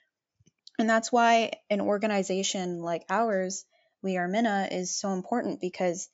And that's why an organization like ours. We are Minna is so important because